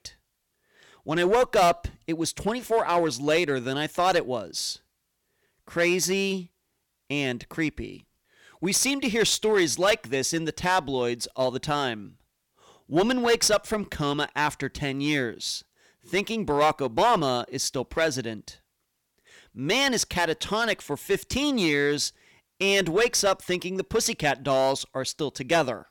When I woke up, it was 24 hours later than I thought it was. Crazy and creepy. We seem to hear stories like this in the tabloids all the time. Woman wakes up from coma after 10 years, thinking Barack Obama is still president. Man is catatonic for 15 years. And wakes up thinking the pussycat dolls are still together.